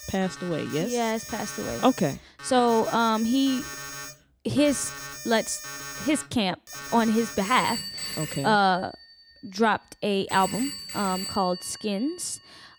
passed away. Yes. Yeah, has passed away. Okay. So um, he his let's his camp on his behalf. Okay. Uh, dropped a album um called Skins, uh,